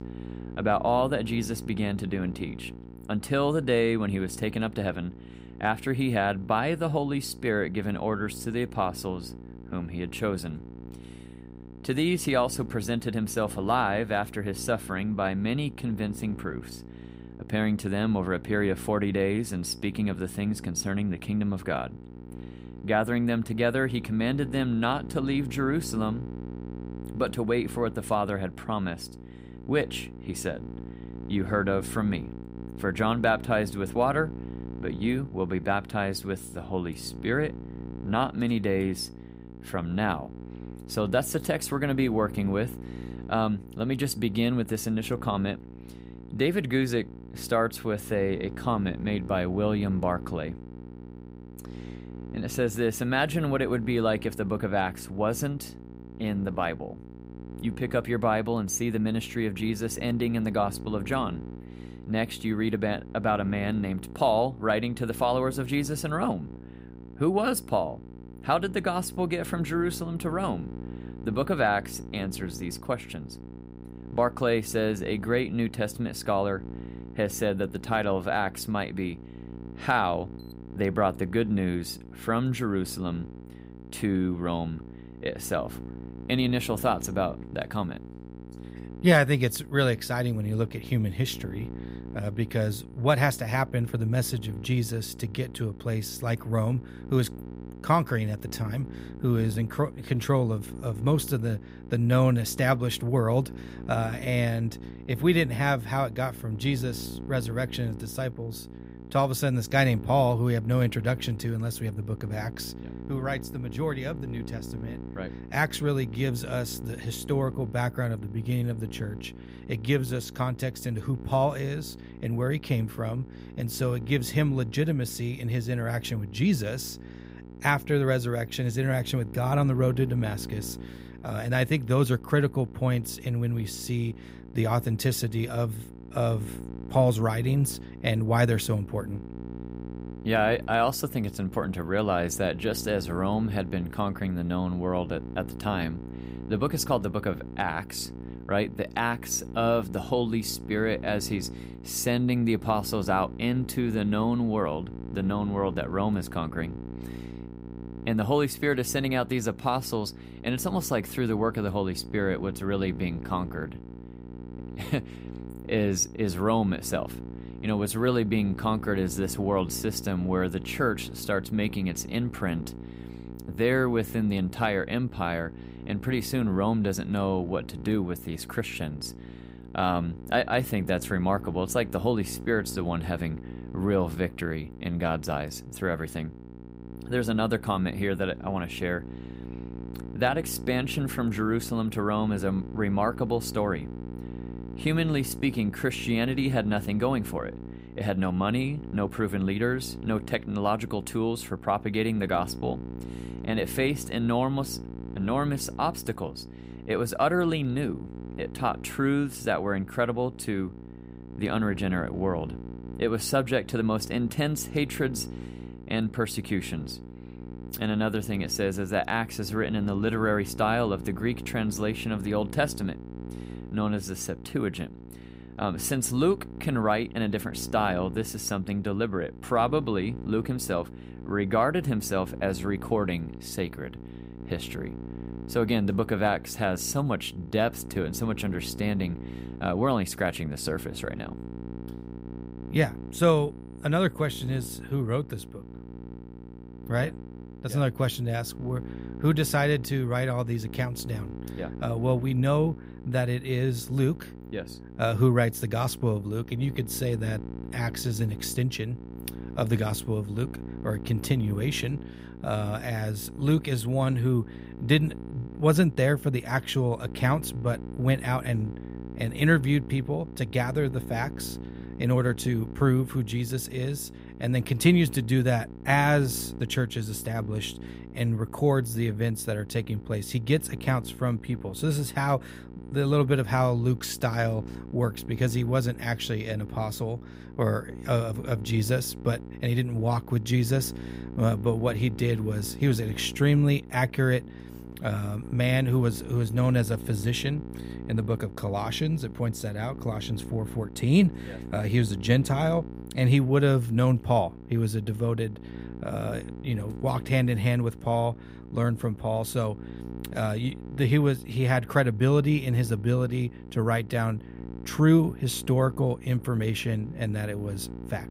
about all that jesus began to do and teach until the day when he was taken up to heaven, after he had, by the Holy Spirit, given orders to the apostles whom he had chosen. To these he also presented himself alive after his suffering by many convincing proofs, appearing to them over a period of forty days and speaking of the things concerning the kingdom of God. Gathering them together, he commanded them not to leave Jerusalem, but to wait for what the Father had promised, which, he said, you heard of from me. For John baptized with water, but you will be baptized with the Holy Spirit not many days from now. So that's the text we're going to be working with. Um, let me just begin with this initial comment. David Guzik starts with a, a comment made by William Barclay. And it says this Imagine what it would be like if the book of Acts wasn't in the Bible. You pick up your Bible and see the ministry of Jesus ending in the Gospel of John. Next, you read about a man named Paul writing to the followers of Jesus in Rome. Who was Paul? How did the gospel get from Jerusalem to Rome? The book of Acts answers these questions. Barclay says a great New Testament scholar has said that the title of Acts might be How They Brought the Good News from Jerusalem to Rome Itself. Any initial thoughts about that comment? Yeah, I think it's really exciting when you look at human history, uh, because what has to happen for the message of Jesus to get to a place like Rome, who is conquering at the time, who is in cro- control of, of most of the, the known established world. Uh, and if we didn't have how it got from Jesus' resurrection as disciples, to all of a sudden this guy named paul who we have no introduction to unless we have the book of acts yeah. who writes the majority of the new testament right. acts really gives us the historical background of the beginning of the church it gives us context into who paul is and where he came from and so it gives him legitimacy in his interaction with jesus after the resurrection his interaction with god on the road to damascus uh, and i think those are critical points in when we see the authenticity of, of Paul's writings and why they're so important. Yeah, I, I also think it's important to realize that just as Rome had been conquering the known world at, at the time, the book is called the Book of Acts, right? The Acts of the Holy Spirit as he's sending the apostles out into the known world, the known world that Rome is conquering. And the Holy Spirit is sending out these apostles, and it's almost like through the work of the Holy Spirit, what's really being conquered. Is, is Rome itself. You know, what's really being conquered is this world system where the church starts making its imprint there within the entire empire, and pretty soon Rome doesn't know what to do with these Christians. Um, I, I think that's remarkable. It's like the Holy Spirit's the one having real victory in God's eyes through everything. There's another comment here that I want to share. That expansion from Jerusalem to Rome is a remarkable story. Humanly speaking Christianity had nothing going for it. It had no money, no proven leaders, no technological tools for propagating the gospel, and it faced enormous enormous obstacles. It was utterly new. It taught truths that were incredible to the unregenerate world. It was subject to the most intense hatreds and persecutions. And another thing it says is that Acts is written in the literary style of the Greek translation of the Old Testament. Known as the Septuagint. Um, since Luke can write in a different style, this is something deliberate. Probably Luke himself regarded himself as recording sacred history. So again, the book of Acts has so much depth to it and so much understanding. Uh, we're only scratching the surface right now. Yeah. So another question is who wrote this book? Right? Yeah. That's yep. another question to ask: We're, who decided to write all these accounts down? Yeah. Uh, well, we know that it is Luke. Yes. Uh, who writes the Gospel of Luke? And you could say that Acts is an extension of the Gospel of Luke or a continuation, uh, as Luke is one who didn't wasn't there for the actual accounts, but went out and and interviewed people to gather the facts. Mm-hmm. In order to prove who Jesus is, and then continues to do that as the church is established and records the events that are taking place, he gets accounts from people. So this is how the little bit of how Luke's style works, because he wasn't actually an apostle or of, of Jesus, but and he didn't walk with Jesus. Uh, but what he did was he was an extremely accurate a uh, man who was, who was known as a physician in the book of colossians it points that out colossians 4:14 4, yeah. uh, he was a gentile and he would have known paul he was a devoted uh, you know walked hand in hand with paul learned from paul so uh, you, the, he was he had credibility in his ability to write down true historical information and that it was